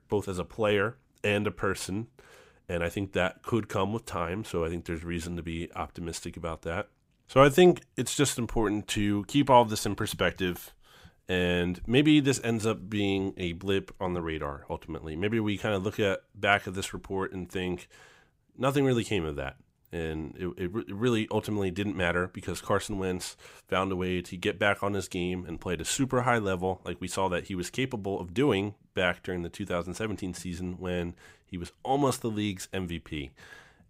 both as a player and a person. And I think that could come with time. So I think there's reason to be optimistic about that. So I think it's just important to keep all of this in perspective. And maybe this ends up being a blip on the radar ultimately. Maybe we kind of look at back of this report and think nothing really came of that. And it, it really ultimately didn't matter because Carson Wentz found a way to get back on his game and play played a super high level, like we saw that he was capable of doing back during the 2017 season when he was almost the league's MVP,